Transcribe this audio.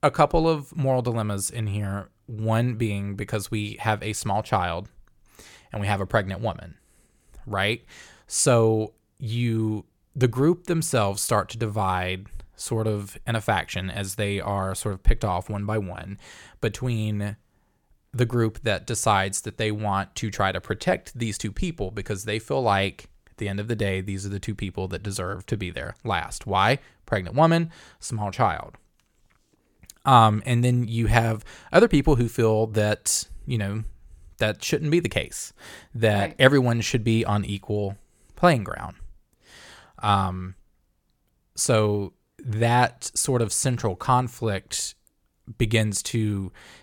a couple of moral dilemmas in here one being because we have a small child and we have a pregnant woman right so you the group themselves start to divide sort of in a faction as they are sort of picked off one by one between the group that decides that they want to try to protect these two people because they feel like at the end of the day these are the two people that deserve to be there last. Why? Pregnant woman, small child. Um and then you have other people who feel that, you know, that shouldn't be the case. That right. everyone should be on equal playing ground. Um so that sort of central conflict begins to